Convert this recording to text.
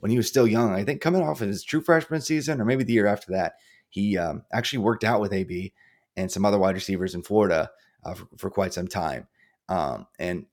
when he was still young, I think coming off of his true freshman season or maybe the year after that, he um, actually worked out with AB and some other wide receivers in Florida uh, for, for quite some time. Um, and